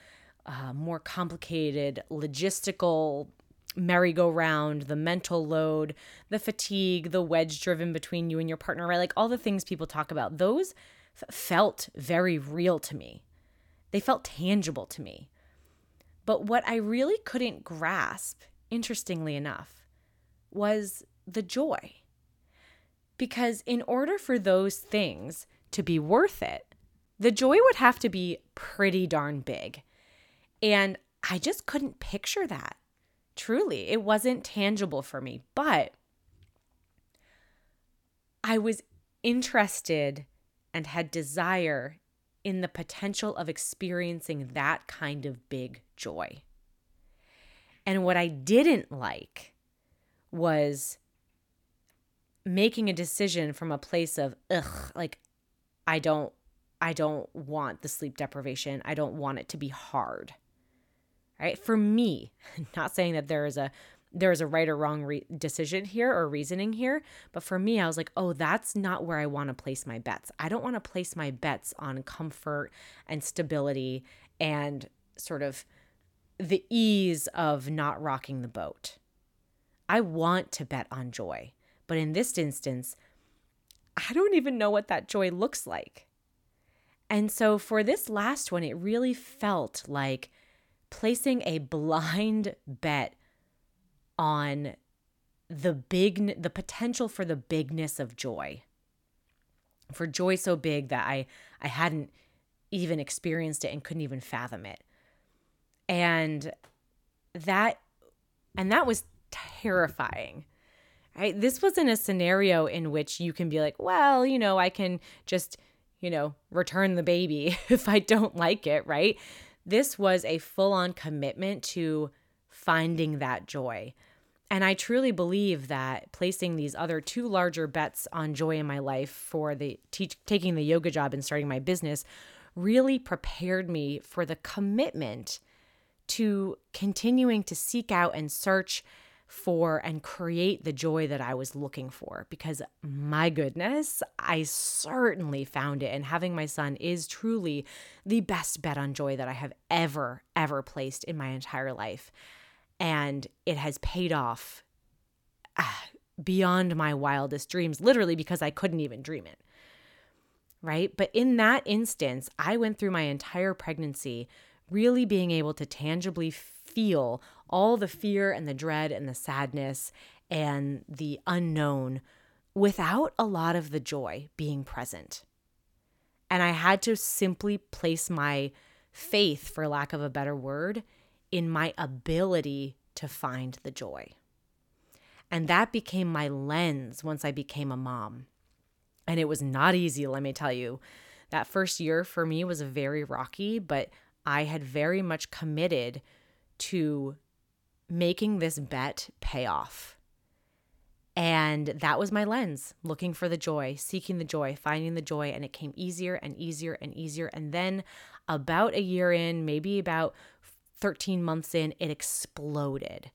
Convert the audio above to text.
uh, more complicated logistical merry go round, the mental load, the fatigue, the wedge driven between you and your partner, right? Like all the things people talk about, those f- felt very real to me. They felt tangible to me. But what I really couldn't grasp, interestingly enough, was the joy. Because in order for those things, to be worth it. The joy would have to be pretty darn big. And I just couldn't picture that. Truly, it wasn't tangible for me, but I was interested and had desire in the potential of experiencing that kind of big joy. And what I didn't like was making a decision from a place of, Ugh, like I don't I don't want the sleep deprivation. I don't want it to be hard. Right? For me. I'm not saying that there is a there is a right or wrong re- decision here or reasoning here, but for me I was like, "Oh, that's not where I want to place my bets. I don't want to place my bets on comfort and stability and sort of the ease of not rocking the boat. I want to bet on joy. But in this instance, I don't even know what that joy looks like. And so for this last one it really felt like placing a blind bet on the big the potential for the bigness of joy. For joy so big that I I hadn't even experienced it and couldn't even fathom it. And that and that was terrifying. I, this wasn't a scenario in which you can be like well you know i can just you know return the baby if i don't like it right this was a full on commitment to finding that joy and i truly believe that placing these other two larger bets on joy in my life for the teach, taking the yoga job and starting my business really prepared me for the commitment to continuing to seek out and search for and create the joy that I was looking for. Because my goodness, I certainly found it. And having my son is truly the best bet on joy that I have ever, ever placed in my entire life. And it has paid off ah, beyond my wildest dreams, literally because I couldn't even dream it. Right. But in that instance, I went through my entire pregnancy really being able to tangibly feel. Feel all the fear and the dread and the sadness and the unknown without a lot of the joy being present. And I had to simply place my faith, for lack of a better word, in my ability to find the joy. And that became my lens once I became a mom. And it was not easy, let me tell you. That first year for me was very rocky, but I had very much committed. To making this bet pay off. And that was my lens, looking for the joy, seeking the joy, finding the joy. And it came easier and easier and easier. And then, about a year in, maybe about 13 months in, it exploded.